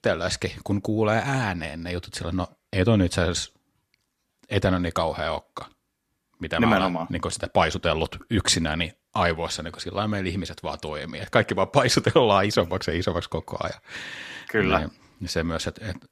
kun kuulee ääneen ne jutut, että no ei toi nyt niin kauhean okka, mitä nämä mä oon niin sitä paisutellut yksinäni. Niin aivoissa, niin kuin meillä ihmiset vaan toimii, kaikki vaan paisutellaan isommaksi ja isommaksi koko ajan. Kyllä. Niin, se myös,